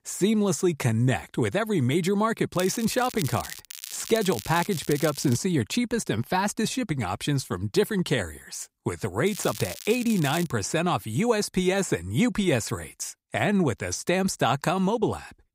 seamlessly connect with every major marketplace and shopping cart. Schedule package pickups and see your cheapest and fastest shipping options from different carriers. With rates up to 89% off USPS and UPS rates. And with the Stamps.com mobile app,